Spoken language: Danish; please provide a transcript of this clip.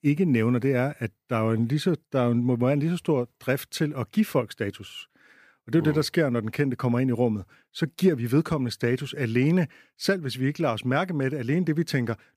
ikke nævner, det er, at der, er jo en lige så, der er jo en, må være en lige så stor drift til at give folk status. Og det er jo wow. det, der sker, når den kendte kommer ind i rummet. Så giver vi vedkommende status alene. Selv hvis vi ikke lader os mærke med det alene, det vi tænker,